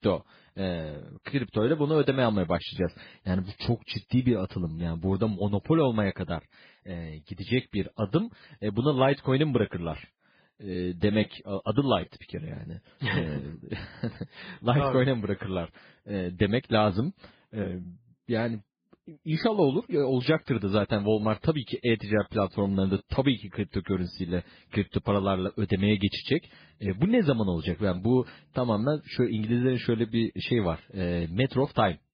Kripto ile bunu ödeme almaya başlayacağız. Yani bu çok ciddi bir atılım. Yani burada monopol olmaya kadar gidecek bir adım. Buna Litecoin'e mi bırakırlar? Demek. Adı Light bir kere yani. Litecoin'e mi bırakırlar? Demek lazım. Yani İnşallah olur ya, olacaktır da zaten Walmart tabii ki e-ticaret platformlarında tabii ki kripto ile kripto paralarla ödemeye geçecek. E, bu ne zaman olacak ben yani bu tamamen şu İngilizlerin şöyle bir şey var e, Metro of Time